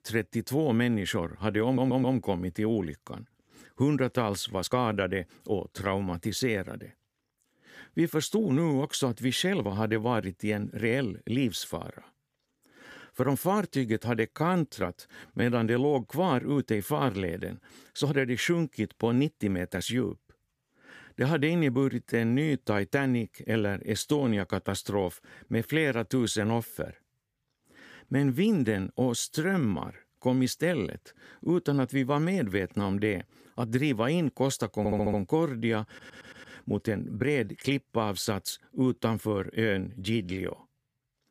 32 människor hade omkommit i olyckan. Hundratals var skadade och traumatiserade. Vi förstod nu också att vi själva hade varit i en reell livsfara. För om fartyget hade kantrat medan det låg kvar ute i farleden så hade det sjunkit på 90 meters djup det hade inneburit en ny Titanic eller Estonia-katastrof med flera tusen offer. Men vinden och strömmar kom istället utan att vi var medvetna om det att driva in Costa Concordia mot en bred klippavsats utanför ön Giglio.